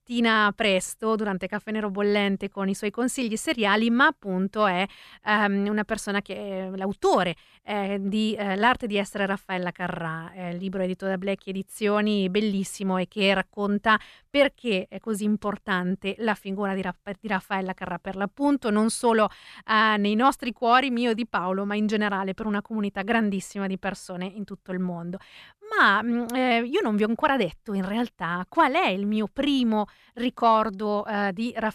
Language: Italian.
presto durante caffè nero bollente con i suoi consigli seriali ma appunto è ehm, una persona che L'autore eh, di eh, L'arte di essere Raffaella Carrà, eh, libro edito da Blechi Edizioni, bellissimo e che racconta perché è così importante la figura di, Raffa- di Raffaella Carrà, per l'appunto, non solo eh, nei nostri cuori, mio e di Paolo, ma in generale per una comunità grandissima di persone in tutto il mondo. Ma ah, eh, io non vi ho ancora detto in realtà qual è il mio primo ricordo eh, di